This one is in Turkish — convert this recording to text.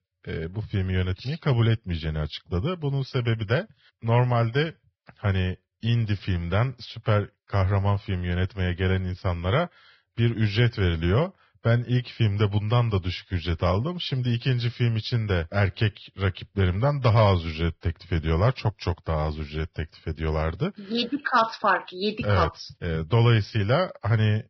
e, bu filmi yönetmeyi kabul etmeyeceğini açıkladı. Bunun sebebi de normalde hani indie filmden süper kahraman filmi yönetmeye gelen insanlara bir ücret veriliyor. Ben ilk filmde bundan da düşük ücret aldım. Şimdi ikinci film için de erkek rakiplerimden daha az ücret teklif ediyorlar. Çok çok daha az ücret teklif ediyorlardı. 7 kat farkı, 7 evet, kat. E, dolayısıyla hani